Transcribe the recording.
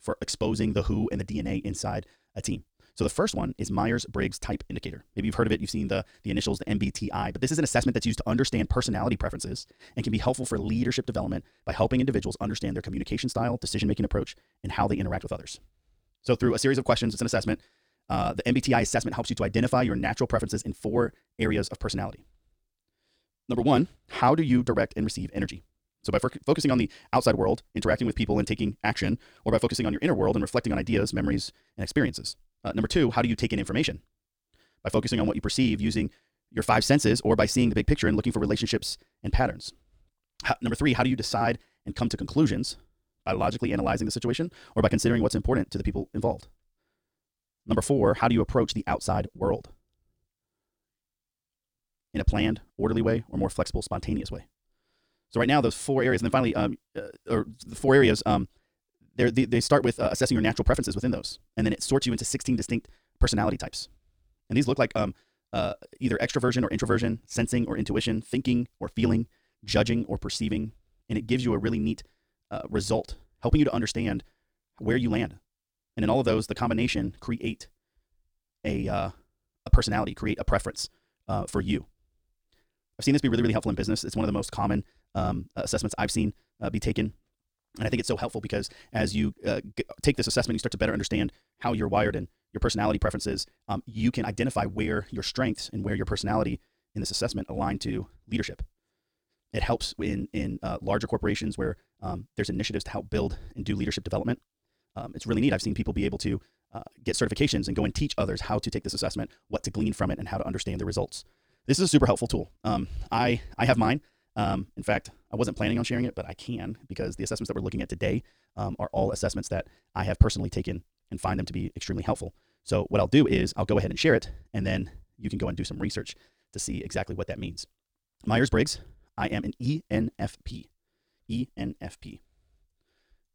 for exposing the who and the DNA inside a team. So, the first one is Myers Briggs Type Indicator. Maybe you've heard of it, you've seen the, the initials, the MBTI, but this is an assessment that's used to understand personality preferences and can be helpful for leadership development by helping individuals understand their communication style, decision making approach, and how they interact with others. So, through a series of questions, it's an assessment. Uh, the MBTI assessment helps you to identify your natural preferences in four areas of personality. Number one, how do you direct and receive energy? So, by f- focusing on the outside world, interacting with people and taking action, or by focusing on your inner world and reflecting on ideas, memories, and experiences. Uh, number two, how do you take in information? By focusing on what you perceive using your five senses, or by seeing the big picture and looking for relationships and patterns. How, number 3, how do you decide and come to conclusions by logically analyzing the situation or by considering what's important to the people involved? Number 4, how do you approach the outside world? In a planned, orderly way or more flexible, spontaneous way? So right now those four areas and then finally um uh, or the four areas, um, they, they start with uh, assessing your natural preferences within those. And then it sorts you into 16 distinct personality types. And these look like um, uh, either extroversion or introversion, sensing or intuition, thinking or feeling, judging or perceiving. And it gives you a really neat uh, result, helping you to understand. Where you land, and in all of those, the combination create a uh, a personality, create a preference uh, for you. I've seen this be really, really helpful in business. It's one of the most common um, uh, assessments I've seen uh, be taken, and I think it's so helpful because as you uh, get, take this assessment, you start to better understand how you're wired and. Your personality preferences. Um, you can identify where your strengths and where your personality in this assessment align to leadership. It helps in in uh, larger corporations where um, there's initiatives to help build and do leadership development. Um, it's really neat. I've seen people be able to uh, get certifications and go and teach others how to take this assessment. What to glean from it and how to understand the results. This is a super helpful tool. Um, I, I have mine. Um, in fact, I wasn't planning on sharing it, but I can because the assessments that we're looking at today um, are all assessments that I have personally taken and find them to be extremely helpful. So, what I'll do is I'll go ahead and share it, and then you can go and do some research to see exactly what that means. Myers-Briggs, I am an ENFP. ENFP.